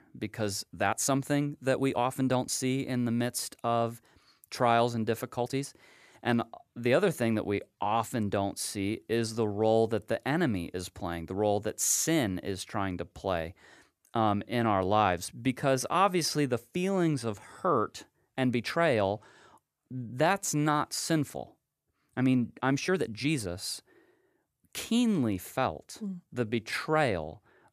because that's something that we often don't see in the midst of trials and difficulties. And the other thing that we often don't see is the role that the enemy is playing, the role that sin is trying to play um, in our lives, because obviously the feelings of hurt and betrayal, that's not sinful. I mean, I'm sure that Jesus. Keenly felt the betrayal